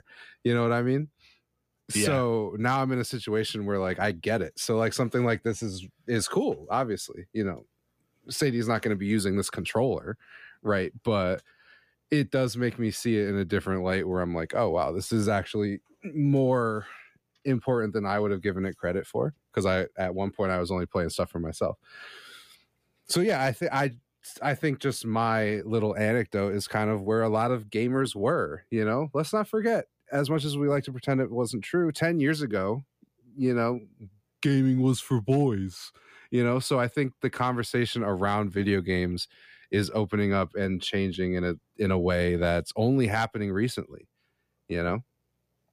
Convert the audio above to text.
you know what i mean yeah. so now i'm in a situation where like i get it so like something like this is is cool obviously you know sadie's not going to be using this controller right but it does make me see it in a different light where i'm like oh wow this is actually more important than i would have given it credit for cuz i at one point i was only playing stuff for myself so yeah i th- i i think just my little anecdote is kind of where a lot of gamers were you know let's not forget as much as we like to pretend it wasn't true 10 years ago you know gaming was for boys you know so i think the conversation around video games is opening up and changing in a in a way that's only happening recently. You know?